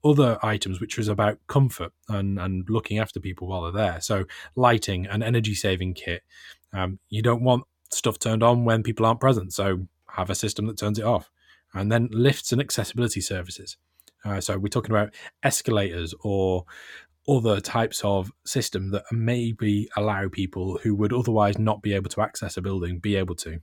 other items which is about comfort and, and looking after people while they're there so lighting an energy saving kit um, you don't want stuff turned on when people aren't present so have a system that turns it off and then lifts and accessibility services uh, so we're talking about escalators or other types of system that maybe allow people who would otherwise not be able to access a building be able to